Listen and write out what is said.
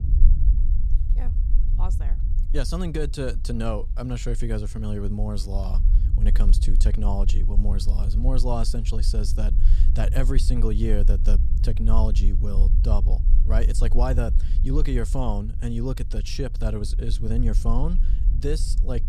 Yeah. Pause there. Yeah, something good to, to note. I'm not sure if you guys are familiar with Moore's Law when it comes to technology. Well, Moore's Law is. Moore's Law essentially says that, that every single year that the technology will double. Right? It's like why the you look at your phone and you look at the chip that is is within your phone, this